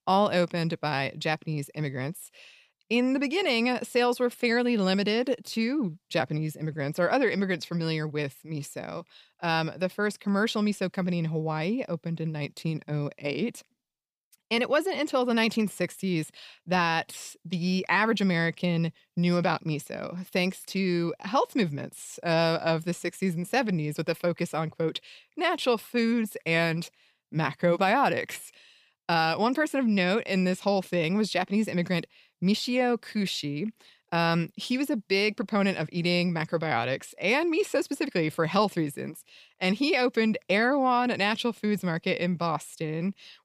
all opened by japanese immigrants. in the beginning, sales were fairly limited to japanese immigrants or other immigrants familiar with miso. Um, the first commercial miso company in hawaii opened in 1908. And it wasn't until the 1960s that the average American knew about miso, thanks to health movements uh, of the 60s and 70s with a focus on, quote, natural foods and macrobiotics. Uh, one person of note in this whole thing was Japanese immigrant Mishio Kushi. Um, he was a big proponent of eating macrobiotics and miso specifically for health reasons. And he opened Erewhon Natural Foods Market in Boston,